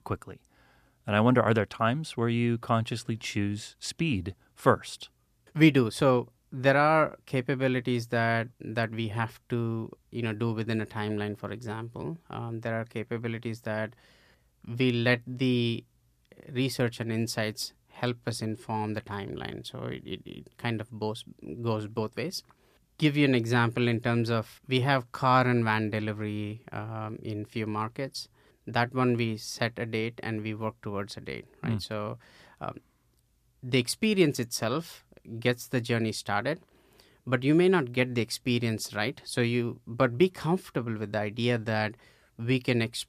quickly and i wonder are there times where you consciously choose speed first. we do so there are capabilities that that we have to you know do within a timeline for example um, there are capabilities that we let the research and insights. Help us inform the timeline, so it, it, it kind of both goes both ways. Give you an example in terms of we have car and van delivery um, in few markets. That one we set a date and we work towards a date. Right, mm. so um, the experience itself gets the journey started, but you may not get the experience right. So you, but be comfortable with the idea that we can